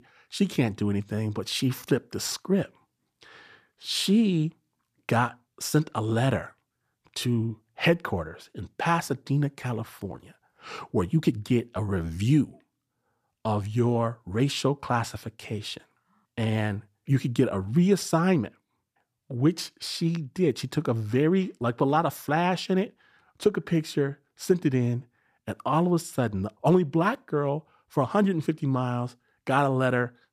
She can't do anything, but she flipped the script. She got sent a letter to headquarters in Pasadena, California, where you could get a review of your racial classification and you could get a reassignment, which she did. She took a very, like, a lot of flash in it. Took a picture, sent it in, and all of a sudden, the only black girl for 150 miles got a letter